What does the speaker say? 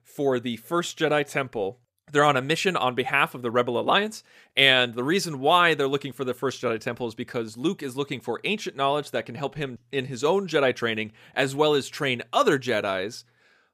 for the first Jedi Temple. They're on a mission on behalf of the Rebel Alliance, and the reason why they're looking for the first Jedi Temple is because Luke is looking for ancient knowledge that can help him in his own Jedi training, as well as train other Jedi's